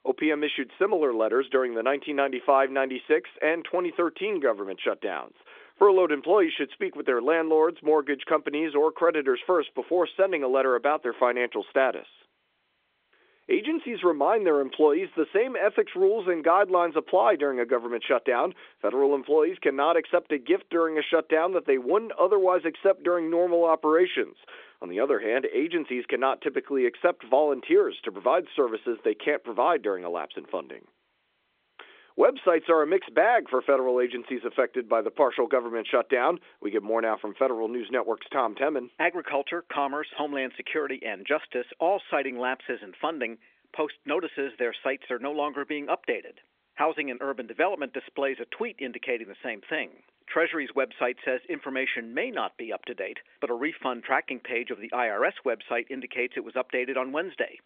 OPM issued similar letters during the 1995 96 and 2013 government shutdowns. Furloughed employees should speak with their landlords, mortgage companies, or creditors first before sending a letter about their financial status. Agencies remind their employees the same ethics rules and guidelines apply during a government shutdown. Federal employees cannot accept a gift during a shutdown that they wouldn't otherwise accept during normal operations. On the other hand, agencies cannot typically accept volunteers to provide services they can't provide during a lapse in funding. Websites are a mixed bag for federal agencies affected by the partial government shutdown. We get more now from Federal News Network's Tom Temin. Agriculture, Commerce, Homeland Security, and Justice, all citing lapses in funding, post notices their sites are no longer being updated. Housing and Urban Development displays a tweet indicating the same thing. Treasury's website says information may not be up to date, but a refund tracking page of the IRS website indicates it was updated on Wednesday,